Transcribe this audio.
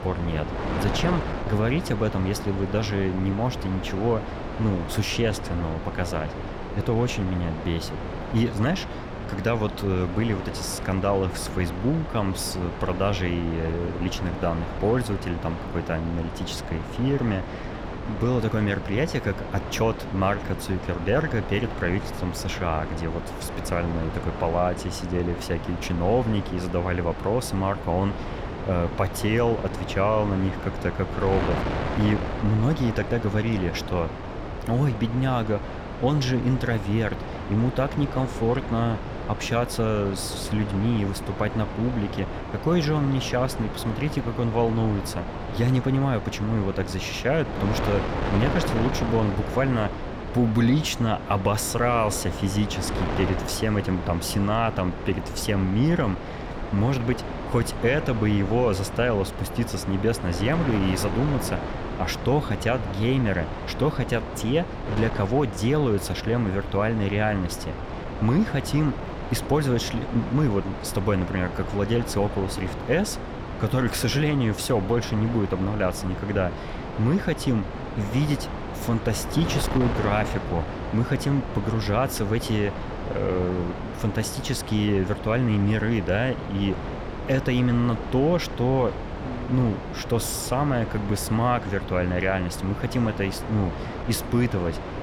пор нет. Зачем говорить об этом, если вы даже не можете ничего ну, существенного показать? Это очень меня бесит. И знаешь... Когда вот были вот эти скандалы с Фейсбуком, с продажей личных данных пользователей, там какой-то аналитической фирме, было такое мероприятие, как отчет Марка Цукерберга перед правительством США, где вот в специальной такой палате сидели всякие чиновники и задавали вопросы Марку, а он э, потел, отвечал на них как-то как робот. И многие тогда говорили, что... Ой, бедняга, он же интроверт, ему так некомфортно общаться с людьми и выступать на публике, какой же он несчастный, посмотрите, как он волнуется. Я не понимаю, почему его так защищают, потому что мне кажется, лучше бы он буквально публично обосрался физически перед всем этим там сенатом, перед всем миром. Может быть, хоть это бы его заставило спуститься с небес на землю и задуматься, а что хотят геймеры, что хотят те, для кого делаются шлемы виртуальной реальности. Мы хотим использовать шлем... Мы вот с тобой, например, как владельцы Oculus Rift S, который, к сожалению, все, больше не будет обновляться никогда. Мы хотим видеть фантастическую графику. Мы хотим погружаться в эти э, фантастические виртуальные миры, да, и это именно то, что, ну, что самое, как бы, смак виртуальной реальности. Мы хотим это, ну, испытывать,